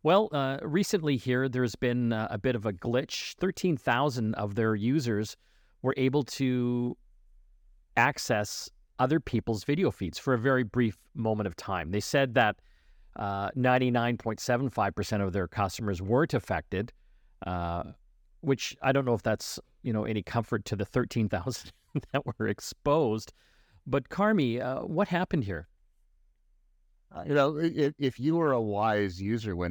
Well, uh, recently here, there's been a, a bit of a glitch. 13,000 of their users were able to access other people's video feeds for a very brief moment of time. They said that 99.75 uh, percent of their customers weren't affected, uh, which I don't know if that's you know any comfort to the 13,000 that were exposed. But Carmi, uh, what happened here? Uh, you know if, if you were a wise user when